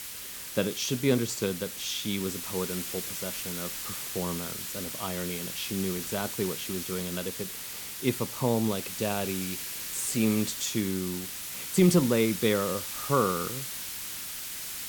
That it should be understood that she was a poet in full possession of performance and of irony, and that she knew exactly what she was doing, and that if it, if a poem like Daddy seemed to seemed to lay bare her,